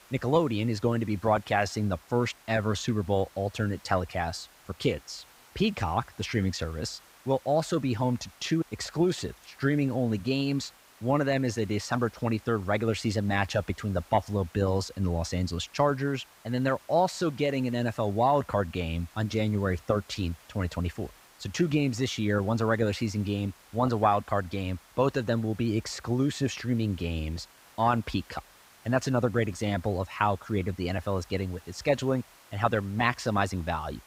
Nickelodeon is going to be broadcasting the first ever Super Bowl alternate telecast for kids. Peacock, the streaming service, will also be home to two exclusive streaming only games. One of them is a December 23rd regular season matchup between the Buffalo Bills and the Los Angeles Chargers. And then they're also getting an NFL wildcard game on January 13th, 2024. So two games this year. One's a regular season game. One's a wild card game. Both of them will be exclusive streaming games on Peacock. And that's another great example of how creative the NFL is getting with its scheduling and how they're maximizing value.